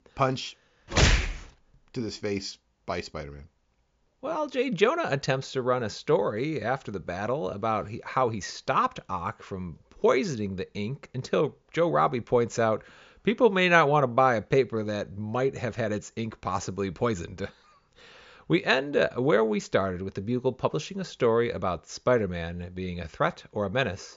punch to this face by spider-man well, Jay Jonah attempts to run a story after the battle about he, how he stopped Ock from poisoning the ink. Until Joe Robbie points out, people may not want to buy a paper that might have had its ink possibly poisoned. we end uh, where we started with the Bugle publishing a story about Spider-Man being a threat or a menace,